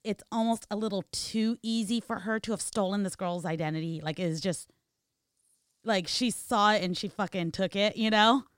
it's almost a little too easy for her to have stolen this girl's identity? Like it's just like she saw it and she fucking took it, you know?